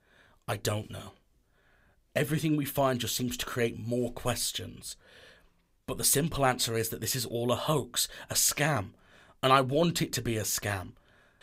I don't know. Everything we find just seems to create more questions. But the simple answer is that this is all a hoax, a scam, and I want it to be a scam.